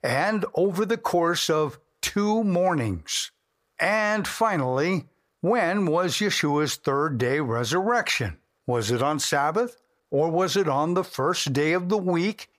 and over the course of two mornings. And finally, when was Yeshua's third day resurrection? Was it on Sabbath or was it on the first day of the week